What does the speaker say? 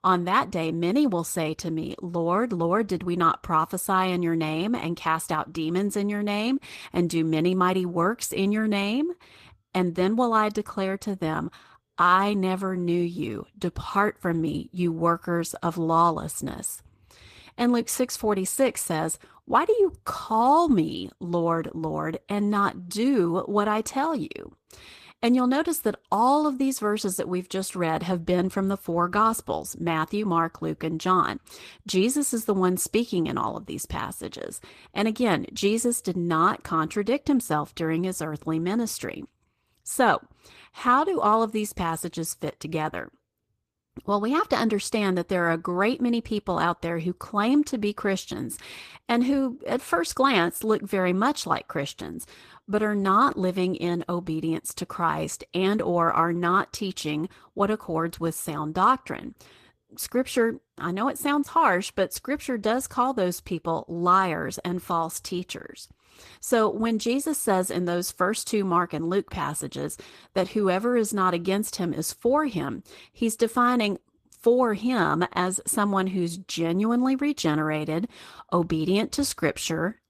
On that day, many will say to me, Lord, Lord, did we not prophesy in your name and cast out demons in your name and do many mighty works in your name? And then will I declare to them, I never knew you. Depart from me, you workers of lawlessness. And Luke 646 says, why do you call me Lord, Lord, and not do what I tell you? And you'll notice that all of these verses that we've just read have been from the four gospels, Matthew, Mark, Luke, and John. Jesus is the one speaking in all of these passages. And again, Jesus did not contradict himself during his earthly ministry. So how do all of these passages fit together? Well, we have to understand that there are a great many people out there who claim to be Christians and who, at first glance, look very much like Christians, but are not living in obedience to Christ and or are not teaching what accords with sound doctrine. Scripture, I know it sounds harsh, but scripture does call those people liars and false teachers. So when Jesus says in those first two Mark and Luke passages that whoever is not against him is for him, he's defining for him as someone who's genuinely regenerated, obedient to scripture,